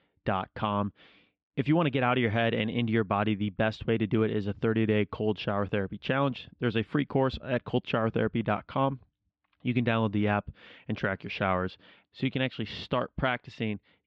If you want to get out of your head and into your body, the best way to do it is a 30 day cold shower therapy challenge. There's a free course at cold showertherapy.com. You can download the app and track your showers so you can actually start practicing